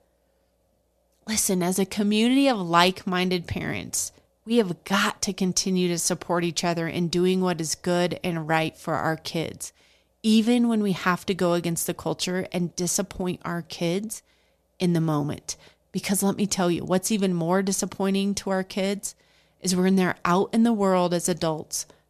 Listen, as a community of like minded parents, we have got to continue to support each other in doing what is good and right for our kids, even when we have to go against the culture and disappoint our kids in the moment. Because let me tell you, what's even more disappointing to our kids is when they're out in the world as adults